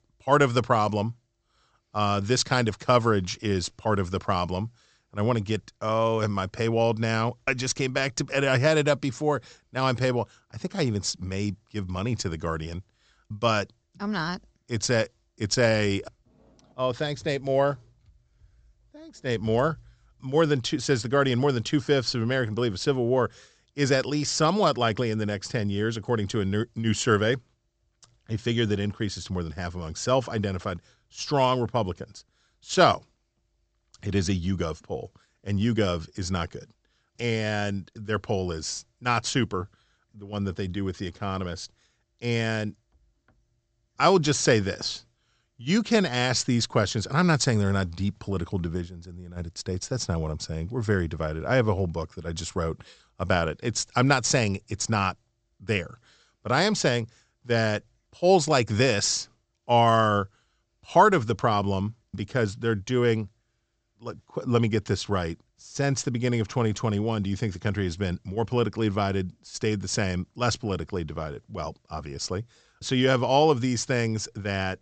part of the problem. Uh, this kind of coverage is part of the problem, and I want to get. Oh, am I paywalled now? I just came back to, and I had it up before. Now I'm paywalled. I think I even may give money to the Guardian, but I'm not. It's a. It's a. Oh, thanks, Nate Moore. Thanks, Nate Moore. More than two, says The Guardian, more than two fifths of Americans believe a civil war is at least somewhat likely in the next 10 years, according to a new, new survey, a figure that increases to more than half among self identified strong Republicans. So it is a YouGov poll, and YouGov is not good. And their poll is not super, the one that they do with The Economist. And I will just say this you can ask these questions and i'm not saying there are not deep political divisions in the united states that's not what i'm saying we're very divided i have a whole book that i just wrote about it it's i'm not saying it's not there but i am saying that polls like this are part of the problem because they're doing let, qu- let me get this right since the beginning of 2021 do you think the country has been more politically divided stayed the same less politically divided well obviously so you have all of these things that